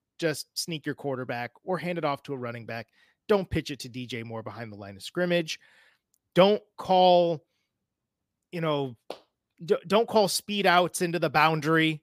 Just sneak your quarterback or hand it off to a running back. Don't pitch it to DJ more behind the line of scrimmage. Don't call, you know, don't call speed outs into the boundary.